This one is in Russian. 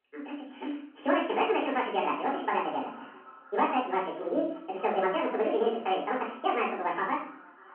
Здравствуйте всем. С чего начнем? Давайте мы начнем с вашей биографии. У вас очень богатая биография и ваша, и вашей семьи, это все взаимосвязано, чтобы люди имели представление. Потому что я знаю, кто был ваш папа,